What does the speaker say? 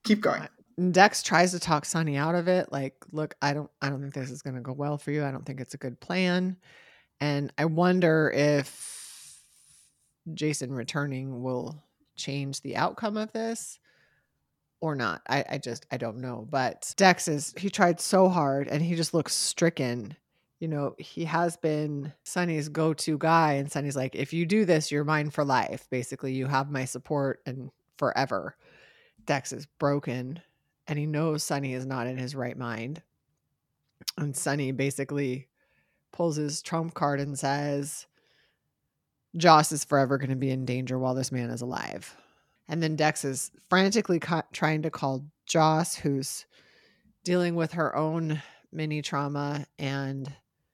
Keep going. Dex tries to talk Sonny out of it. Like, look, I don't I don't think this is gonna go well for you. I don't think it's a good plan. And I wonder if Jason returning will change the outcome of this or not. I, I just I don't know. But Dex is he tried so hard and he just looks stricken. You know, he has been Sunny's go-to guy. And Sonny's like, if you do this, you're mine for life. Basically, you have my support and forever. Dex is broken. And he knows Sonny is not in his right mind. And Sonny basically pulls his trump card and says, Joss is forever going to be in danger while this man is alive. And then Dex is frantically ca- trying to call Joss, who's dealing with her own mini trauma and...